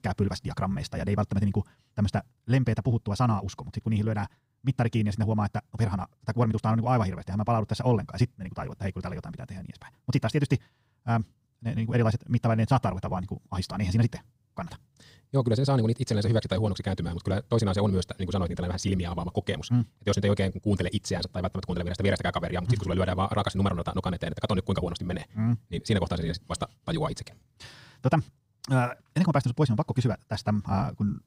pylväsdiagrammeista ja ei välttämättä niin kuin tämmöistä lempeätä puhuttua sanaa usko, mutta sitten kun niihin lyödään – mittari kiinni ja sitten huomaa, että perhana, tätä kuormitusta on aivan hirveästi, Ja en mä palaudu tässä ollenkaan. Ja sitten ne tajuu, että hei kyllä tällä jotain pitää tehdä Text-. ja niin edespäin. Mutta sitten taas tietysti ne erilaiset mittavälineet saattaa ruveta vaan niin eihän siinä sitten kannata. Joo, kyllä se saa itsellensä hyväksi tai huonoksi kääntymään, mutta kyllä toisinaan se on myös, niin kuin sanoit, niin tällainen vähän silmiä avaava kokemus. Mm jos nyt ei oikein kuuntele itseänsä tai välttämättä kuuntele vielä sitä vierestäkään kaveria, mutta mm. sitten kun sulle lyödään vaan raakasti numeron nokan eteen, että kato nyt kuinka huonosti menee, mm. niin siinä kohtaa se siinä sit vasta tajuaa itsekin. äh, tuota, ennen kuin mä päästän pois, niin on pakko kysyä tästä, kun